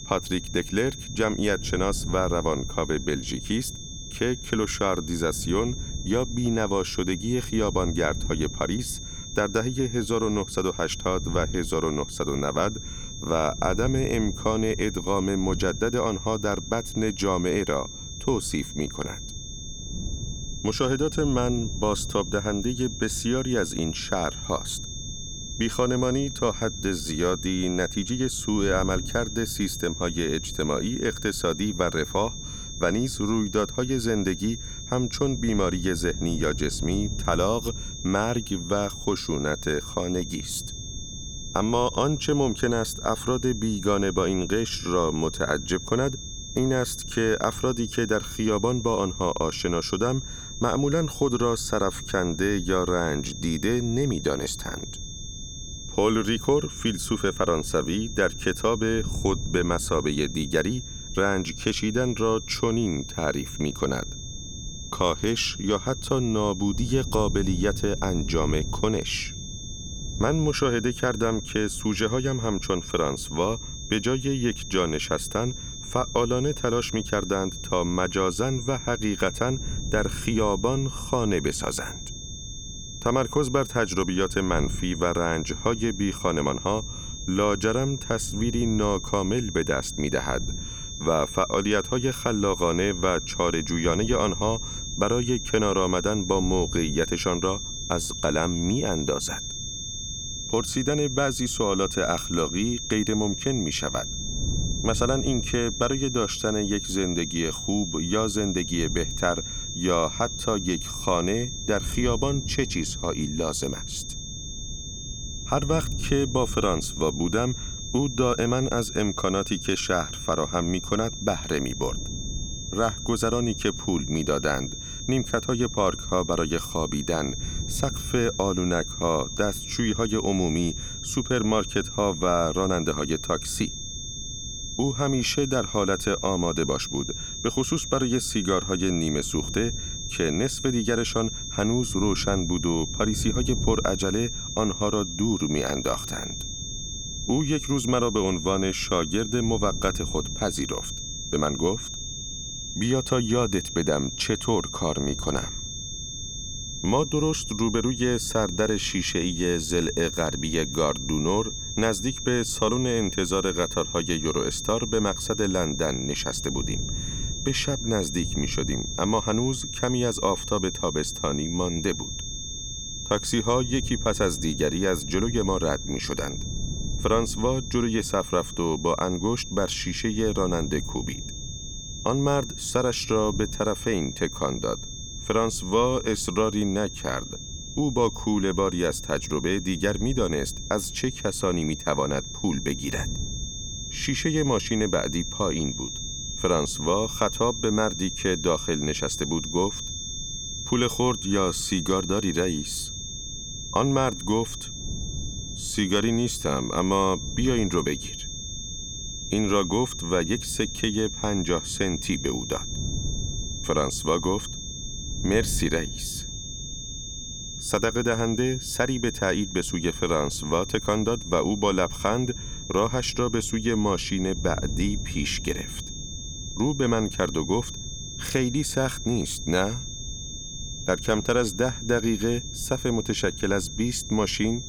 پاتریک دکلرک جمعیت شناس و روانکاو بلژیکی است که کلوشاردیزاسیون یا بینواشدگی گرد های پاریس در دهه 1980 و 1990 و عدم امکان ادغام مجدد آنها در بطن جامعه را توصیف می کند. مشاهدات من باستاب دهنده بسیاری از این شهر بیخانمانی تا حد زیادی نتیجه سوء عملکرد سیستم‌های اجتماعی، اقتصادی و رفاه و نیز رویدادهای زندگی همچون بیماری ذهنی یا جسمی، طلاق، مرگ و خشونت خانگی است. اما آنچه ممکن است افراد بیگانه با این قش را متعجب کند، این است که افرادی که در خیابان با آنها آشنا شدم، معمولا خود را سرفکنده یا رنج دیده نمی دانستند. هول ریکور فیلسوف فرانسوی در کتاب خود به مسابه دیگری رنج کشیدن را چنین تعریف می کند. کاهش یا حتی نابودی قابلیت انجام کنش. من مشاهده کردم که سوژه هایم همچون فرانسوا به جای یک جا نشستن فعالانه تلاش می کردند تا مجازن و حقیقتا در خیابان خانه بسازند. تمرکز بر تجربیات منفی و رنجهای بی خانمانها لاجرم تصویری ناکامل به دست می دهد و فعالیت خلاقانه و چارجویانه آنها برای کنار آمدن با موقعیتشان را از قلم می اندازد. پرسیدن بعضی سوالات اخلاقی غیر ممکن می شود. مثلا اینکه برای داشتن یک زندگی خوب یا زندگی بهتر یا حتی یک خانه در خیابان چه چیزهایی لازم است. هر وقت که با فرانس و بودم او دائما از امکاناتی که شهر فراهم می کند بهره می برد. ره که پول می دادند، نیمکت های پارک ها برای خوابیدن، سقف آلونکها، ها، های عمومی، سوپرمارکت ها و راننده های تاکسی. او همیشه در حالت آماده باش بود به خصوص برای سیگارهای نیمه سوخته که نصف دیگرشان هنوز روشن بود و پاریسیهای های پر عجله آنها را دور می انداختند. او یک روز مرا به عنوان شاگرد موقت خود پذیرفت به من گفت بیا تا یادت بدم چطور کار می کنم؟ ما درست روبروی سردر شیشه ای زل غربی گاردونور نزدیک به سالن انتظار قطارهای یورو استار به مقصد لندن نشسته بودیم. به شب نزدیک می شدیم اما هنوز کمی از آفتاب تابستانی مانده بود. تاکسی ها یکی پس از دیگری از جلوی ما رد می شدند. فرانسوا جلوی صف رفت و با انگشت بر شیشه راننده کوبید. آن مرد سرش را به طرفین تکان داد فرانسوا اصراری نکرد. او با کول باری از تجربه دیگر می دانست از چه کسانی می تواند پول بگیرد. شیشه ماشین بعدی پایین بود. فرانسوا خطاب به مردی که داخل نشسته بود گفت پول خورد یا سیگار داری رئیس؟ آن مرد گفت سیگاری نیستم اما بیا این رو بگیر. این را گفت و یک سکه پنجاه سنتی به او داد. فرانسوا گفت مرسی رئیس صدق دهنده سری به تایید به سوی فرانس واتکان داد و او با لبخند راهش را به سوی ماشین بعدی پیش گرفت. رو به من کرد و گفت خیلی سخت نیست نه؟ در کمتر از ده دقیقه صف متشکل از بیست ماشین